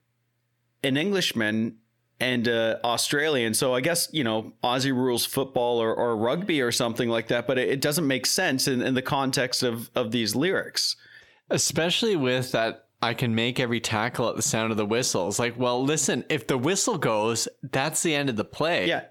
an Englishman and an uh, Australian. So, I guess, you know, Aussie rules football or, or rugby or something like that, but it, it doesn't make sense in, in the context of, of these lyrics. Especially with that, I can make every tackle at the sound of the whistles. Like, well, listen, if the whistle goes, that's the end of the play. Yeah,